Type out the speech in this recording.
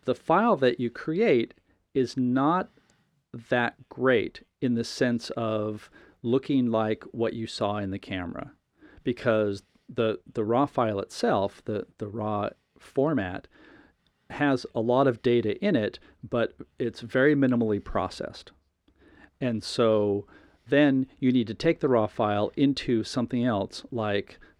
the file that you create is not that great in the sense of looking like what you saw in the camera because the, the raw file itself, the, the raw format, has a lot of data in it, but it's very minimally processed. And so then you need to take the raw file into something else like